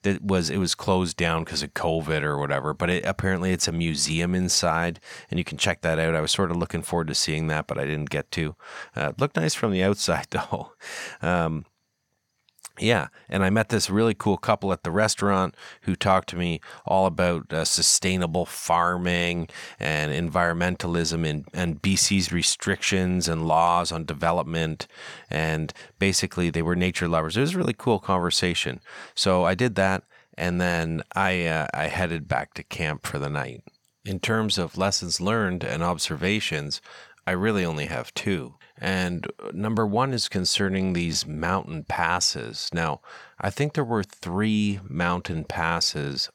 that was it was closed down cuz of covid or whatever but it apparently it's a museum inside and you can check that out i was sort of looking forward to seeing that but i didn't get to uh, it looked nice from the outside though um yeah, and I met this really cool couple at the restaurant who talked to me all about uh, sustainable farming and environmentalism and, and BC's restrictions and laws on development. And basically, they were nature lovers. It was a really cool conversation. So I did that, and then I, uh, I headed back to camp for the night. In terms of lessons learned and observations, I really only have two. And number one is concerning these mountain passes. Now, I think there were three mountain passes